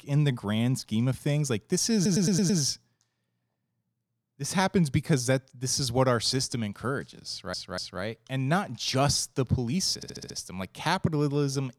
in the grand scheme of things, like this is this happens because that this is what our system encourages, right? And not just the police system. Like capitalism